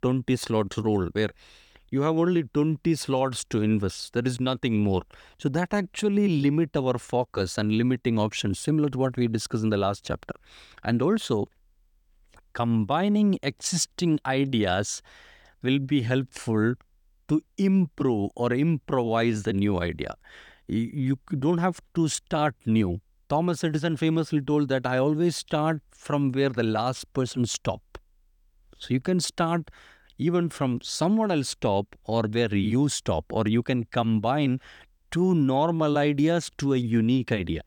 20 slots rule where you have only 20 slots to invest there is nothing more so that actually limit our focus and limiting options similar to what we discussed in the last chapter and also combining existing ideas will be helpful to improve or improvise the new idea you don't have to start new thomas edison famously told that i always start from where the last person stopped so you can start even from someone else's top or where you stop or you can combine two normal ideas to a unique idea